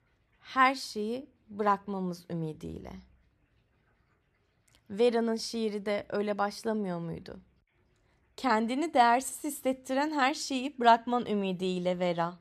her şeyi bırakmamız ümidiyle. Vera'nın şiiri de öyle başlamıyor muydu? Kendini değersiz hissettiren her şeyi bırakman ümidiyle Vera.